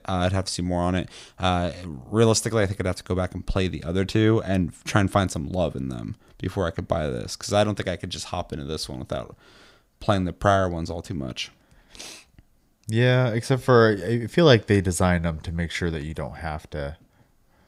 I'd have to see more on it. Uh, realistically, I think I'd have to go back and play the other two and try and find some love in them before I could buy this. Cause I don't think I could just hop into this one without playing the prior ones all too much. Yeah. Except for, I feel like they designed them to make sure that you don't have to, um...